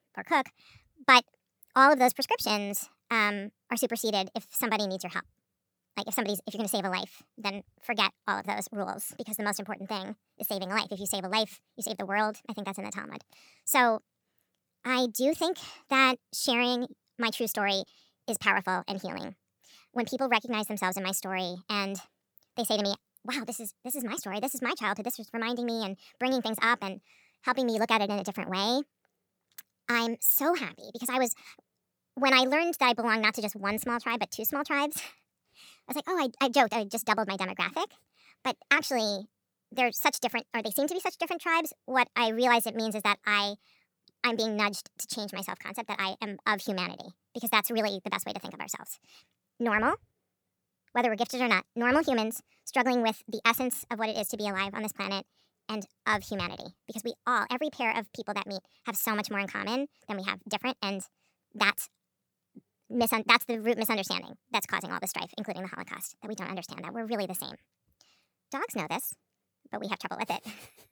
or cook. But All of those prescriptions um, are superseded if somebody needs your help. Like if somebody's, if you're going to save a life, then forget all of those rules because the most important thing is saving a life. If you save a life, you save the world. I think that's in the Talmud. So I do think that sharing my true story is powerful and healing when people recognize themselves in my story and they say to me wow this is this is my story this is my childhood this is reminding me and bringing things up and helping me look at it in a different way i'm so happy because i was when i learned that i belong not to just one small tribe but two small tribes i was like oh i i joked i just doubled my demographic but actually they're such different or they seem to be such different tribes what i realize it means is that i i'm being nudged to change my self concept that i am of humanity because that's really the best way to think of ourselves normal whether we're gifted or not normal humans struggling with the essence of what it is to be alive on this planet and of humanity because we all every pair of people that meet have so much more in common than we have different. And that's, misun- that's the root misunderstanding that's causing all the strife, including the Holocaust, that we don't understand that we're really the same. Dogs know this, but we have trouble with it.